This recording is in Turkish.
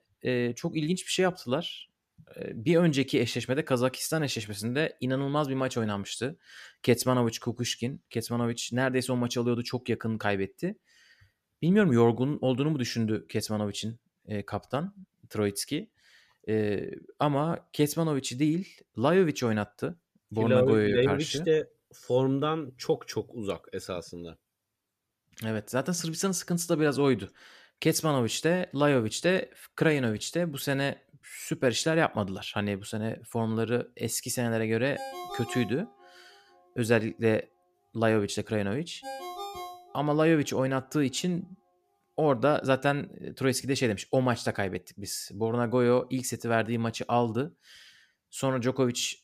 çok ilginç bir şey yaptılar. Bir önceki eşleşmede Kazakistan eşleşmesinde inanılmaz bir maç oynanmıştı. Ketmanovic Kukushkin. Ketmanovic neredeyse o maçı alıyordu. Çok yakın kaybetti. Bilmiyorum yorgun olduğunu mu düşündü Ketmanovic'in e, kaptan Troitski. E, ama Ketmanovic'i değil Lajovic oynattı. Karşı. Lajovic de formdan çok çok uzak esasında. Evet zaten Sırbistan'ın sıkıntısı da biraz oydu. Ketsmanovic'de, Lajovic'de, de bu sene süper işler yapmadılar. Hani bu sene formları eski senelere göre kötüydü. Özellikle Lajovic ile Ama Lajovic oynattığı için orada zaten Trojski de şey demiş. O maçta kaybettik biz. Borna Goyo ilk seti verdiği maçı aldı. Sonra Djokovic